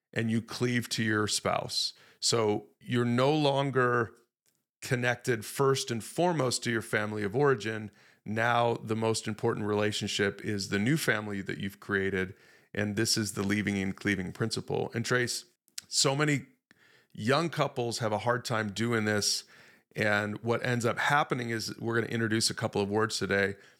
and you cleave to your spouse so you're no longer connected first and foremost to your family of origin now the most important relationship is the new family that you've created and this is the leaving and cleaving principle. And Trace, so many young couples have a hard time doing this. And what ends up happening is we're going to introduce a couple of words today.